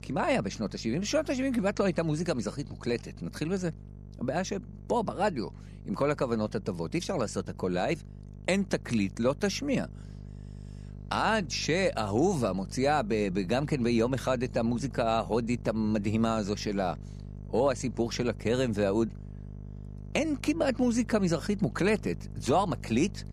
כי מה היה בשנות ה-70? בשנות ה-70 כמעט לא הייתה מוזיקה מזרחית מוקלטת. נתחיל בזה. הבעיה שפה, ברדיו, עם כל הכוונות הטובות, אי אפשר לעשות הכל לייב, אין תקליט, לא תשמיע. עד שאהובה מוציאה גם כן ביום אחד את המוזיקה ההודית המדהימה הזו שלה, או הסיפור של הכרם והאוד, אין כמעט מוזיקה מזרחית מוקלטת. זוהר מקליט,